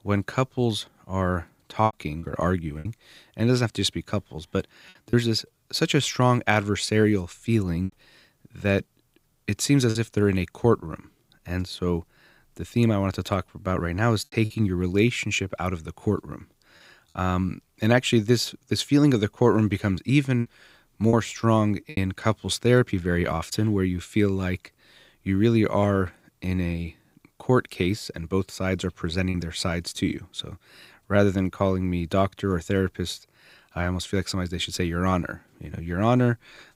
when couples are talking or arguing, and it doesn't have to just be couples, but there's this such a strong adversarial feeling that it seems as if they're in a courtroom. And so, the theme I wanted to talk about right now is taking your relationship out of the courtroom. Um, and actually, this this feeling of the courtroom becomes even more strong in couples therapy very often, where you feel like you really are in a Court case, and both sides are presenting their sides to you. So rather than calling me doctor or therapist, I almost feel like sometimes they should say, Your Honor, you know, Your Honor,